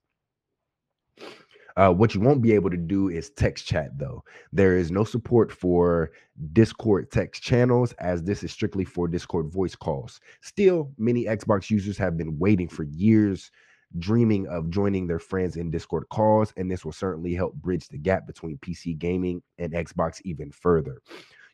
what you won't be able to do is text chat though. There is no support for Discord text channels as this is strictly for Discord voice calls. Still, many Xbox users have been waiting for years. Dreaming of joining their friends in Discord calls, and this will certainly help bridge the gap between PC gaming and Xbox even further.